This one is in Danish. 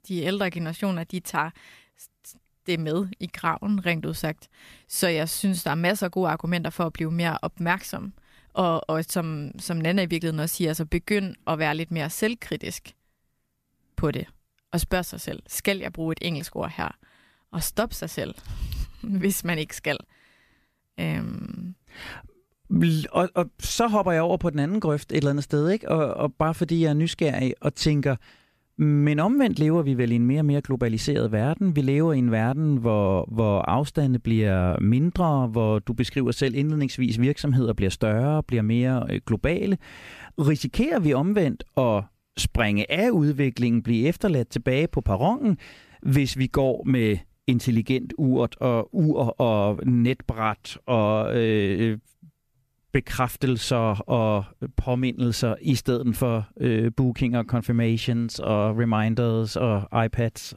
de ældre generationer, de tager det med i graven, rent udsagt. Så jeg synes, der er masser af gode argumenter for at blive mere opmærksom. Og, og som, som Nana i virkeligheden også siger, så begynd at være lidt mere selvkritisk på det. Og spørg sig selv. Skal jeg bruge et engelsk ord her? Og stop sig selv. Hvis man ikke skal. Øhm. Og, og så hopper jeg over på den anden grøft et eller andet sted, ikke? Og, og bare fordi jeg er nysgerrig og tænker, men omvendt lever vi vel i en mere og mere globaliseret verden. Vi lever i en verden, hvor hvor afstande bliver mindre, hvor du beskriver selv indledningsvis, virksomheder bliver større bliver mere globale. Risikerer vi omvendt at springe af udviklingen, blive efterladt tilbage på parongen, hvis vi går med... Intelligent urt og ur og netbræt og øh, bekræftelser og påmindelser i stedet for øh, booking og confirmations og reminders og iPads?